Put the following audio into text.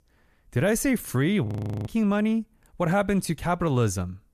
Did I say free making money? What happened to capitalism?